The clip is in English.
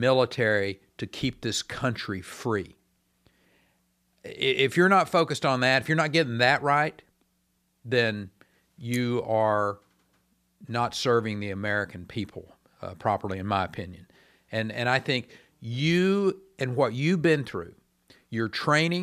to keep this country free? If you're not focused on that, if you're not getting that right, then you are not serving the American people uh, properly, in my opinion. And, and I think you and what you've been through, your